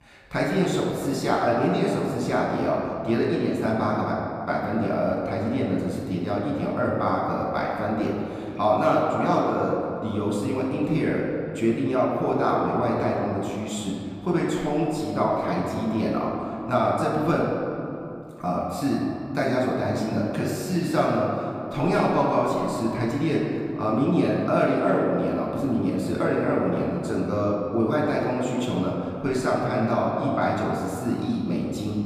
，台积电首次下呃联电首次下跌啊，跌了一点三八个百。百分点，而台积电呢则是跌掉一点二八个百分点。好，那主要的理由是因为英特尔决定要扩大委外代工的趋势，会被冲击到台积电、哦、那这部分啊、呃、是大家所担心的。可是事实上呢，同样的报告显示台，台积电啊，明年二零二五年啊、哦，不是明年，是二零二五年的整个委外代工的需求呢会上看到一百九十四亿美金。